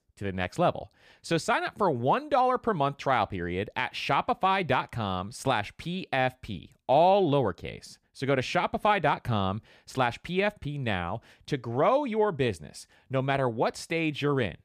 to the next level. So sign up for a $1 per month trial period at Shopify.com slash PFP, all lowercase. So go to Shopify.com slash PFP now to grow your business no matter what stage you're in